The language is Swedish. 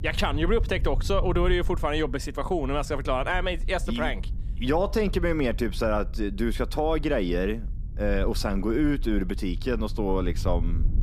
Jag kan ju bli upptäckt också och då är det ju fortfarande en jobbig situation om jag ska förklara. Nej, men jag ska Jag tänker mig mer typ så här att du ska ta grejer eh, och sen gå ut ur butiken och stå liksom